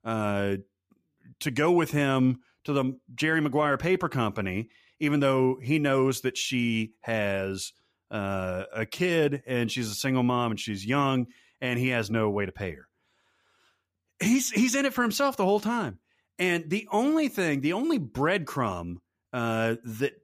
to go with him to the Jerry Maguire paper company even though he knows that she has uh, a kid and she's a single mom and she's young, and he has no way to pay her. he's, he's in it for himself the whole time. and the only thing, the only breadcrumb uh, that,